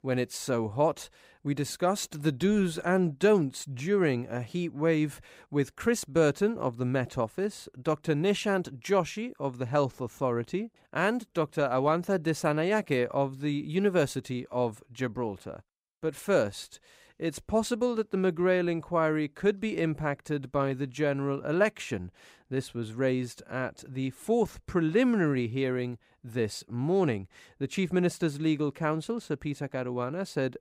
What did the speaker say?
when it's so hot. We discussed the do's and don'ts during a heat wave with Chris Burton of the Met Office, Dr. Nishant Joshi of the Health Authority, and Dr. Awantha Desanayake of the University of Gibraltar. But first, it's possible that the McGrail inquiry could be impacted by the general election. This was raised at the fourth preliminary hearing this morning. The Chief Minister's legal counsel, Sir Peter Caruana, said